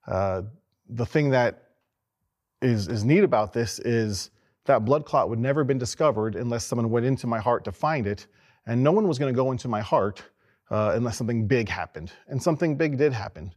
the thing that is, is neat about this is that blood clot would never have been discovered unless someone went into my heart to find it. And no one was going to go into my heart uh, unless something big happened. And something big did happen.